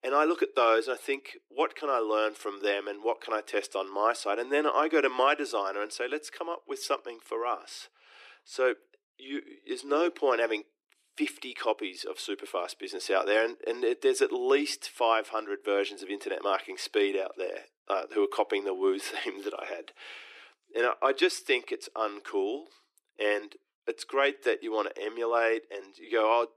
And I look at those and I think, what can I learn from them and what can I test on my site? And then I go to my designer and say, let's come up with something for us. So, you, there's no point having 50 copies of Superfast Business out there. And, and it, there's at least 500 versions of Internet Marketing Speed out there uh, who are copying the Woo theme that I had. And I just think it's uncool. And it's great that you want to emulate and you go, oh,